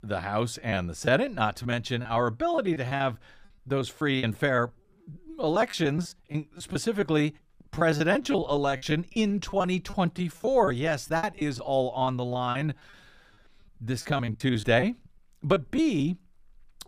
the house and the senate not to mention our ability to have those free and fair elections in specifically Presidential election in 2024. Yes, that is all on the line this coming Tuesday. But B,